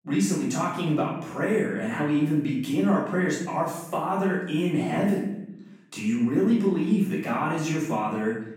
recently talking about prayer and how we even begin our prayers our father in heaven do you really believe that god is your father